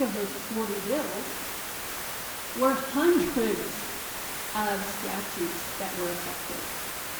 of those 40 bills were hundreds of statutes that were affected